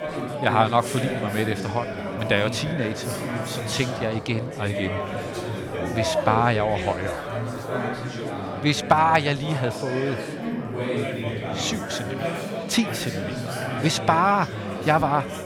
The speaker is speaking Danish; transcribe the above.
Jeg har nok forliget mig med det efterhånden. Men da jeg var teenager, så tænkte jeg igen og igen, hvis bare jeg var højere. Hvis bare jeg lige havde fået 7 cm mere. 10 cm mere. Hvis bare jeg var